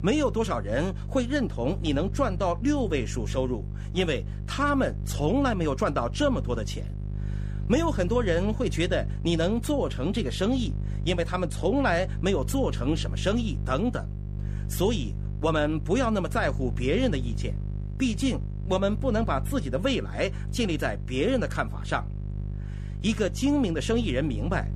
没有多少人会认同你能赚到六位数收入，因为他们从来没有赚到这么多的钱；没有很多人会觉得你能做成这个生意，因为他们从来没有做成什么生意等等。所以。我们不要那么在乎别人的意见，毕竟我们不能把自己的未来建立在别人的看法上。一个精明的生意人明白